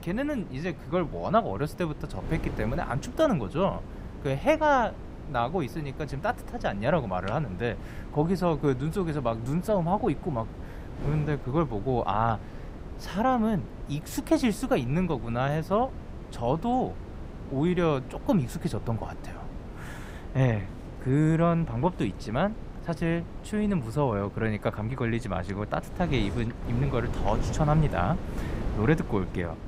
걔네는 이제 그걸 워낙 어렸을 때부터 접했기 때문에 안 춥다는 거죠. 그 해가 나고 있으니까 지금 따뜻하지 않냐라고 말을 하는데 거기서 그눈 속에서 막 눈싸움 하고 있고 막 그런데 그걸 보고 아 사람은 익숙해질 수가 있는 거구나 해서 저도 오히려 조금 익숙해졌던 것 같아요. 네. 그런 방법도 있지만, 사실, 추위는 무서워요. 그러니까, 감기 걸리지 마시고, 따뜻하게 입은 입는 거를 더 추천합니다. 노래 듣고 올게요.